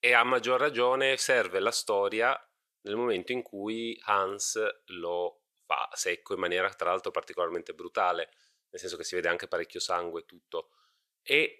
eh, e a maggior ragione serve la storia nel momento in cui Hans lo fa secco in maniera tra l'altro particolarmente brutale, nel senso che si vede anche parecchio sangue e tutto. E,